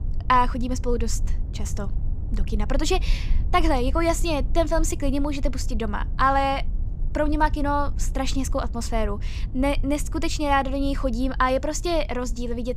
a chodíme spolu dost často do kina, protože Takhle, jako jasně, ten film si klidně můžete pustit doma, ale pro mě má kino strašně hezkou atmosféru. Ne, neskutečně ráda do něj chodím a je prostě rozdíl